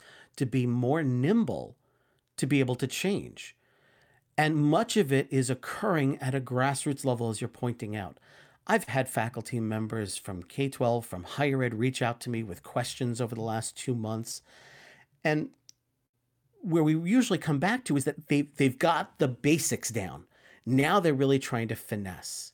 to be more nimble to be able to change. And much of it is occurring at a grassroots level, as you're pointing out. I've had faculty members from K12 from higher ed reach out to me with questions over the last 2 months and where we usually come back to is that they they've got the basics down now they're really trying to finesse